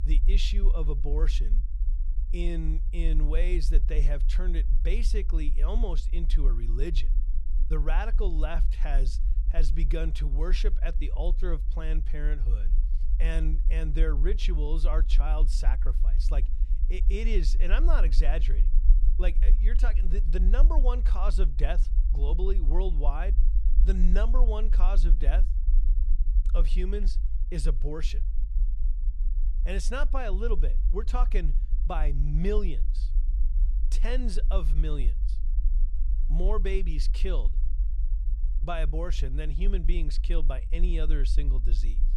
the issue of abortion in in ways that they have turned it basically almost into a religion. The radical left has has begun to worship at the altar of planned parenthood and and their rituals are child sacrifice. Like it, it is, and I'm not exaggerating. Like you're talking the, the number one cause of death globally worldwide the number one cause of death of humans is abortion and it's not by a little bit we're talking by millions tens of millions more babies killed by abortion than human beings killed by any other single disease